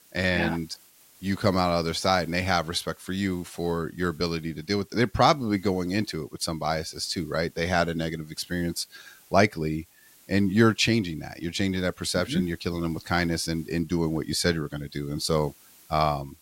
and yeah. you come out on the other side, and they have respect for you for your ability to deal with it. They're probably going into it with some biases too, right? They had a negative experience, likely, and you're changing that. You're changing that perception. Mm-hmm. You're killing them with kindness and in doing what you said you were going to do, and so